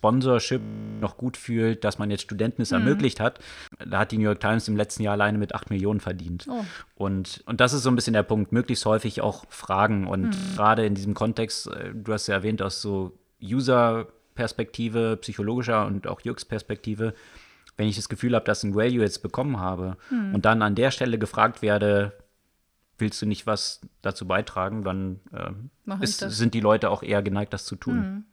noch gut fühlt, dass man jetzt Studenten mhm. es ermöglicht hat, da hat die New York Times im letzten Jahr alleine mit 8 Millionen verdient. Oh. Und, und das ist so ein bisschen der Punkt, möglichst häufig auch Fragen. Und gerade in diesem Kontext, du hast ja erwähnt, aus so User-Perspektive, psychologischer und auch Jürgs-Perspektive, wenn ich das Gefühl habe, dass ein Value jetzt bekommen habe hm. und dann an der Stelle gefragt werde, willst du nicht was dazu beitragen, dann äh, ist, sind die Leute auch eher geneigt, das zu tun. Hm.